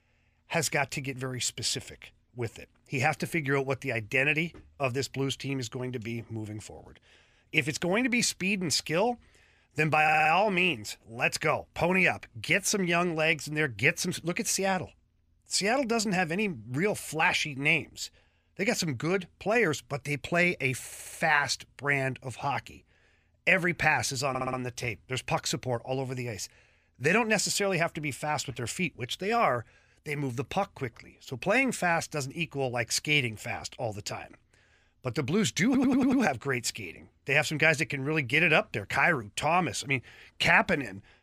Has got to get very specific with it. He has to figure out what the identity of this Blues team is going to be moving forward. If it's going to be speed and skill, then by all means, let's go pony up, get some young legs in there, get some. Look at Seattle. Seattle doesn't have any real flashy names. They got some good players, but they play a fast brand of hockey. Every pass is on the tape, there's puck support all over the ice. They don't necessarily have to be fast with their feet, which they are. They move the puck quickly, so playing fast doesn't equal like skating fast all the time. But the Blues do have great skating. They have some guys that can really get it up there. Cairo Thomas, I mean, Kapanen,